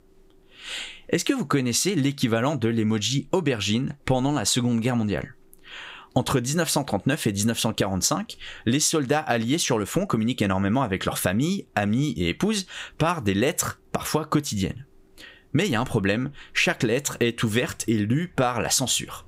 Est-ce que vous connaissez l'équivalent de l'emoji aubergine pendant la Seconde Guerre mondiale entre 1939 et 1945, les soldats alliés sur le fond communiquent énormément avec leurs familles, amis et épouses par des lettres parfois quotidiennes. Mais il y a un problème, chaque lettre est ouverte et lue par la censure.